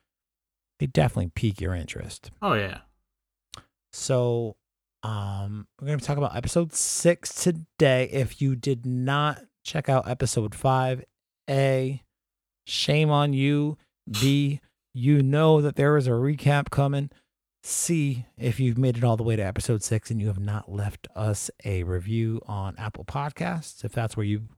they definitely pique your interest. Oh yeah. So, um, we're gonna talk about episode six today. If you did not check out episode five a shame on you b you know that there is a recap coming c if you've made it all the way to episode six and you have not left us a review on apple podcasts if that's where you